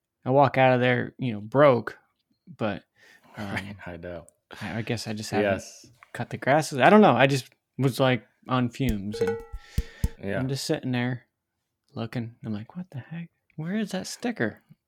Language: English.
I walk out of there, you know, broke, but... Um, I know. I, I guess I just have to yes. cut the grass. I don't know. I just was like on fumes and yeah. I'm just sitting there looking. I'm like, what the heck? Where is that sticker?